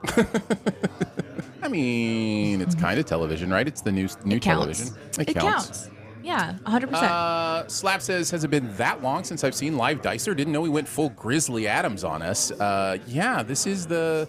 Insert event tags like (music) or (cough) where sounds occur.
(laughs) i mean mm-hmm. it's kind of television right it's the new new it counts. television it, it counts. counts yeah 100% uh, slap says has it been that long since i've seen live dicer didn't know we went full grizzly adams on us uh, yeah this is